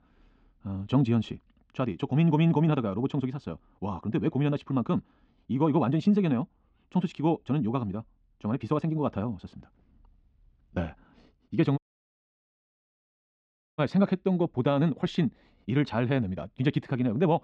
정지현 씨 좌디, 저 고민 고민 고민하다가 로봇청소기 샀어요 와 그런데 왜 고민했나 싶을 만큼 이거 이거 완전 신세계네요. 청소시키고 저는 요가 갑니다. 저만의 비서가 생긴 것 같아요. 썼습니다. 네. 이게 정말 생각했던 것보다는 훨씬 일을 잘 해냅니다. 굉장히 기특하긴 해요. 근데 뭐